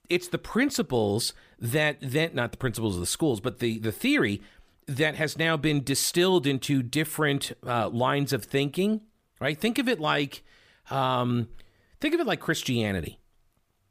it's the principles that that not the principles of the schools but the the theory that has now been distilled into different uh, lines of thinking right think of it like um, think of it like christianity